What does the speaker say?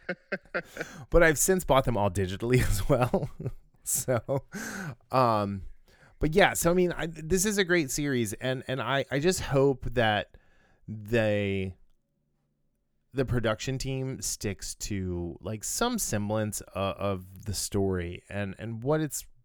but I've since bought them all digitally as well. So um but yeah so i mean I, this is a great series and, and I, I just hope that they the production team sticks to like some semblance of, of the story and, and what it's